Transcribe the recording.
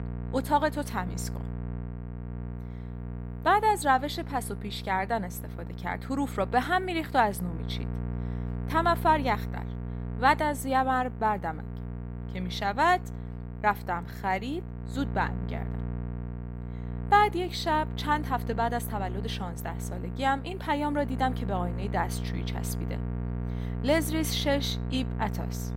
اتاق تو تمیز کن. بعد از روش پس و پیش کردن استفاده کرد. حروف را به هم می ریخت و از نومی چید. تمفر یختر. و از یمر بردمک. که می شود رفتم خرید زود برم گردم. بعد یک شب چند هفته بعد از تولد شانزده سالگی این پیام را دیدم که به آینه دستشویی چسبیده. لزریس شش ایب اتاس